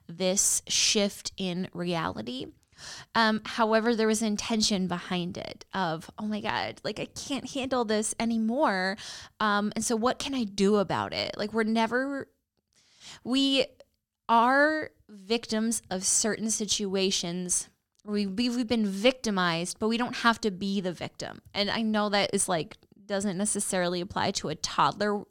this shift in reality um, however there was intention behind it of oh my god like i can't handle this anymore um, and so what can i do about it like we're never we are victims of certain situations we we've been victimized, but we don't have to be the victim. And I know that is like doesn't necessarily apply to a toddler.